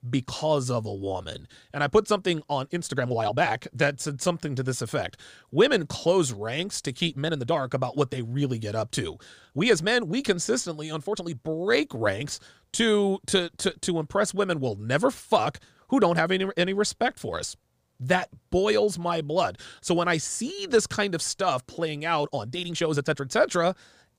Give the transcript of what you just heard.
because of a woman. And I put something on Instagram a while back that said something to this effect: Women close ranks to keep men in the dark about what they really get up to. We as men, we consistently, unfortunately, break ranks to to to, to impress women will never fuck who don't have any any respect for us. That boils my blood. So when I see this kind of stuff playing out on dating shows, et cetera, et cetera,